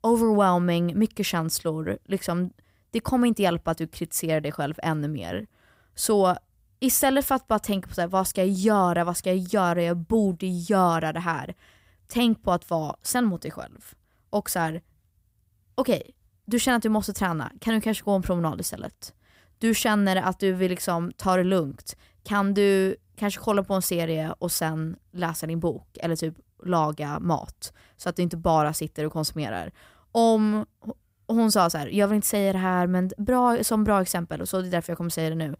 overwhelming, mycket känslor, liksom det kommer inte hjälpa att du kritiserar dig själv ännu mer. Så istället för att bara tänka på så här: vad ska jag göra, vad ska jag göra, jag borde göra det här. Tänk på att vara sen mot dig själv. Och så här, okej, okay, du känner att du måste träna, kan du kanske gå en promenad istället? Du känner att du vill liksom ta det lugnt, kan du kanske kolla på en serie och sen läsa din bok? Eller typ laga mat. Så att du inte bara sitter och konsumerar. Om, hon sa så här. jag vill inte säga det här men bra, som bra exempel, och så, det är därför jag kommer säga det nu.